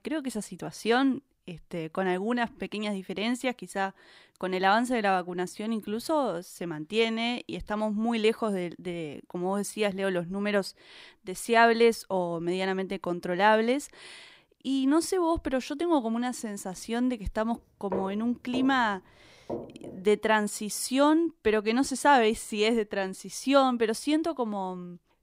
creo que esa situación. Este, con algunas pequeñas diferencias, quizá con el avance de la vacunación incluso se mantiene y estamos muy lejos de, de como vos decías leo los números deseables o medianamente controlables y no sé vos pero yo tengo como una sensación de que estamos como en un clima de transición pero que no se sabe si es de transición pero siento como